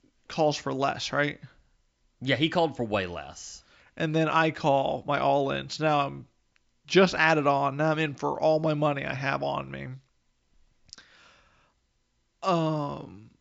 calls for less, right? Yeah, he called for way less. And then I call my all in. So now I'm just added on. Now I'm in for all my money I have on me. Um,